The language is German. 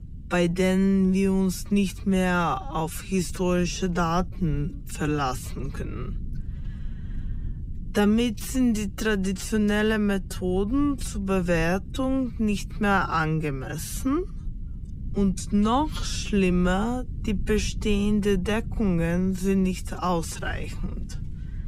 bei denen wir uns nicht mehr auf historische Daten verlassen können. Damit sind die traditionellen Methoden zur Bewertung nicht mehr angemessen und noch schlimmer, die bestehenden Deckungen sind nicht ausreichend.